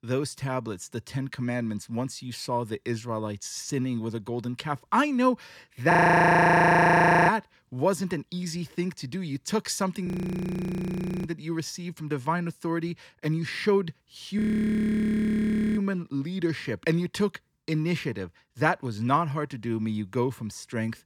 those tablets, the Ten Commandments, once you saw the Israelites sinning with a golden calf, I know that wasn't an easy thing to do. You took something that you received from divine authority and you showed human leadership and you took initiative. That was not hard to do. May you go from strength